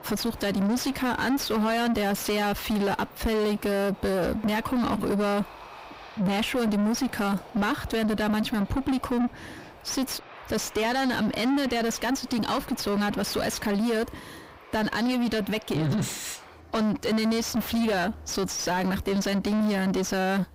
versucht, da die Musiker anzuheuern, der sehr viele abfällige Bemerkungen auch über... Nashua und die Musiker macht, während er da manchmal im Publikum sitzt, dass der dann am Ende, der das ganze Ding aufgezogen hat, was so eskaliert, dann angewidert weggeht und in den nächsten Flieger sozusagen, nachdem sein Ding hier in dieser